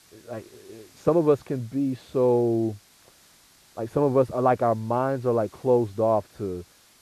like it, some of us can be so, like some of us are like our minds are like closed off to